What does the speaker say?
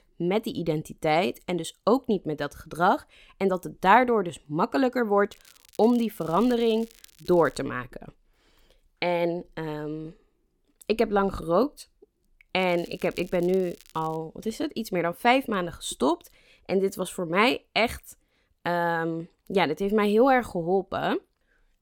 met die identiteit. En dus ook niet met dat gedrag. En dat het daardoor dus makkelijker wordt. Om die verandering door te maken. En um, ik heb lang gerookt. En ik, heb, ik ben nu al, wat is het? Iets meer dan vijf maanden gestopt. En dit was voor mij echt. Um, ja, dit heeft mij heel erg geholpen.